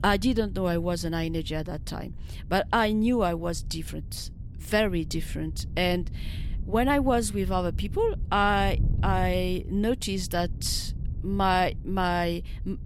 I didn't know I was an energy at that time. But I knew I was different, very different. And when I was with other people, I I noticed that. My my